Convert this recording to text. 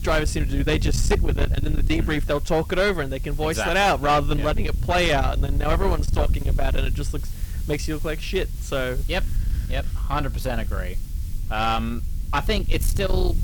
drivers seem to do, they just sit with it and then the debrief mm-hmm. they'll talk it over and they can voice exactly that out like rather that. than yep. letting it play out. And then now everyone's talking about it. and It just looks makes you look like shit. So yep, yep, hundred percent agree. Um, I think it's still